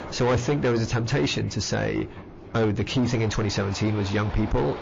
So I think there is a temptation to say. Oh, the key thing in 2017 was young people,